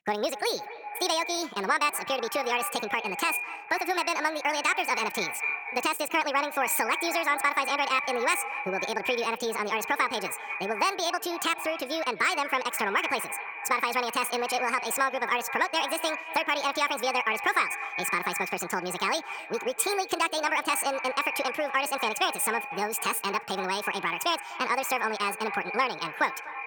Quoting Music Lee, Steve Aoki and the Wombats appear to be two of the artists taking part in the test, both of whom have been among the early adopters of NFTs. The test is currently running for select users on Spotify's Android app in the US who will be able to preview NFTs on the artist profile pages. They will then be able to tap through to view and buy them from external marketplaces spotify is running a test in which it will help a small group of artists promote their existing third-party nft offerings via their artist profiles a spotify spokesperson told music alley we routinely conduct a number of tests in an effort to improve artists and fan experiences some of those tests end up paving the way for a broader experience and others serve only as an important learning end quote